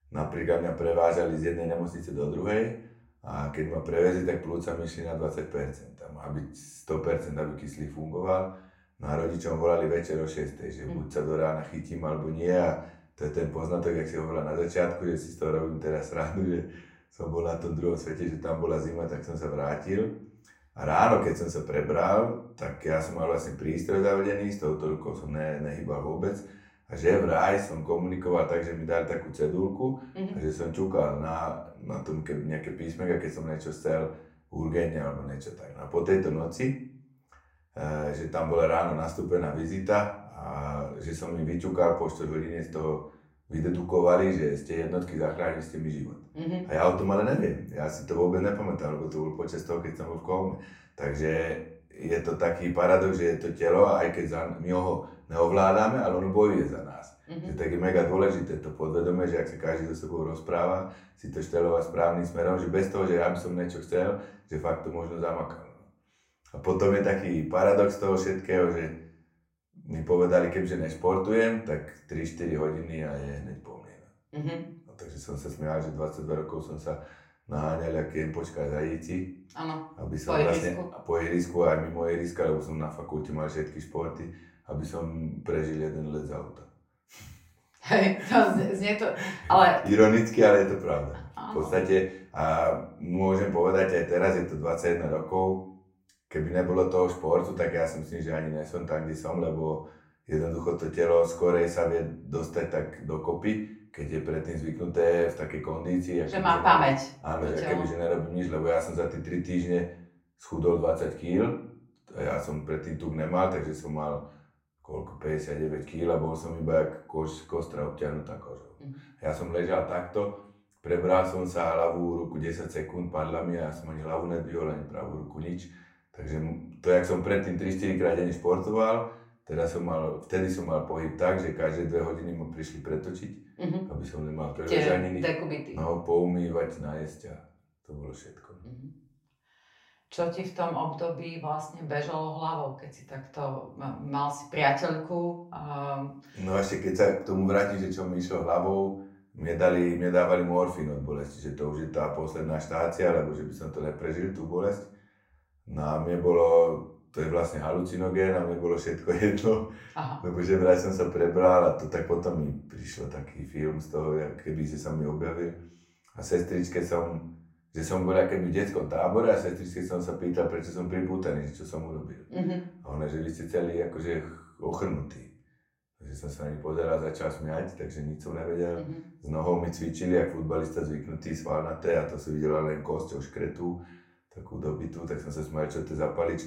napríklad mňa prevážali z jednej nemocnice do druhej a keď ma prevezi, tak plúca mi išli na 20%. Má byť 100%, aby kyslík fungoval. Na no rodičom volali večer o 6, že mm. buď sa do rána chytím alebo nie. A to je ten poznatok, ak si hovorila na začiatku, že si z toho robím teraz rádu, že som bol na tom druhom svete, že tam bola zima, tak som sa vrátil. A ráno, keď som sa prebral, tak ja som mal vlastne prístroj zavedený, s touto rukou som ne- nehybal vôbec. A že vraj som komunikoval tak, že mi dali takú cedulku mm-hmm. a že som ťukal na, na tom, keby, nejaké písmenka, keď som niečo chcel urgentne alebo niečo tak. No a po tejto noci že tam bola ráno nastúpená vizita a že som im vyťukal po 4 hodine, z toho vydedukovali, že ste jednotky zachránili, ste mi život. Mm -hmm. A ja o tom ale neviem, ja si to vôbec nepamätám, lebo to bol počas toho, keď som bol v komi. Takže je to taký paradox, že je to telo, aj keď za my ho neovládame, ale ono bojuje za nás. Mm -hmm. že tak je mega dôležité to podvedome, že ak sa každý so sebou rozpráva, si to štelova správnym smerom, že bez toho, že ja by som niečo chcel, že fakt to možno zamakalo. A potom je taký paradox toho všetkého, že my povedali, keďže nešportujem, tak 3-4 hodiny a je hneď A mm-hmm. no, Takže som sa smial, že 22 rokov som sa naháňal a jem počká zajíci. Aby som, vlastne, a po ihrisku. A aj mimo ihriska, lebo som na fakulte mal všetky športy, aby som prežil jeden let z auta. Hej, to znie, znie to... Ale... Ironicky, ale je to pravda. Ano. V podstate, a môžem povedať aj teraz, je to 21 rokov Keby nebolo toho športu, tak ja si myslím, že ani nesom tam, kde som, lebo jednoducho to telo skorej sa vie dostať tak dokopy, keď je predtým zvyknuté v takej kondícii, ja že, keby, že má že pamäť. Nero... Áno, že telo. keby, že nerobím nič, lebo ja som za tie tri týždne schudol 20 kg. Ja som predtým tuk nemal, takže som mal koľko, 59 kg a bol som iba ako kostra obťahnutá kožou. Uh-huh. Ja som ležal takto, prebral som sa, hlavu ruku 10 sekúnd, padla mi a ja som ani hlavu nedvihol, ani pravú ruku nič. Takže to, jak som predtým 3-4 krát denne športoval, teda som mal, vtedy som mal pohyb tak, že každé dve hodiny ma prišli pretočiť, uh-huh. aby som nemal preležaniny. No, poumývať, najesť a to bolo všetko. No. Uh-huh. Čo ti v tom období vlastne bežalo hlavou, keď si takto mal si priateľku? A... No ešte, keď sa k tomu vrátim, že čo mi išlo hlavou, mne, dali, mne dávali morfín od bolesti, že to už je tá posledná štácia, lebo že by som to neprežil, tú bolesť. Na no mne bolo, to je vlastne halucinogén, na mne bolo všetko jedno, Aha. lebo že vraj som sa prebral a to tak potom mi prišlo taký film z toho, jak keby, by sa mi objavil a sestričke som, že som bol ako keby v detskom tábore a sestričke som sa pýtal, prečo som pripútaný, že čo som urobil. Mm -hmm. A ona, že vy ste celý akože ochrnutý. A že som sa na ňu pozeral a začal smiať, takže nič som nevedel. Mm -hmm. Znoho nohou mi cvičili, ako futbalista zvyknutý, svalnaté a to si videla len kosť o škretu takú dobytu, tak som sa smeril, čo to je za